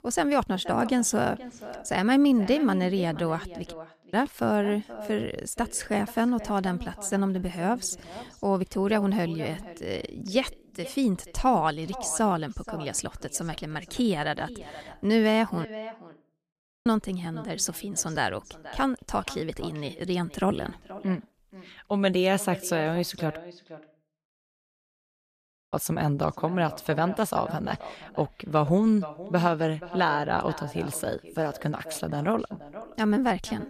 Och sen vid 18-årsdagen så, så är man ju myndig. Man är redo att vikariera för, för statschefen och ta den platsen om det behövs. Och Victoria, hon höll ju ett jättefint tal i Rikssalen på Kungliga slottet som verkligen markerade att nu är hon nånting händer så finns hon där och kan ta klivet in i rent rollen. Mm. Och med det sagt så är hon ju såklart vad som en dag kommer att förväntas av henne och vad hon behöver lära och ta till sig för att kunna axla den rollen. Ja men verkligen.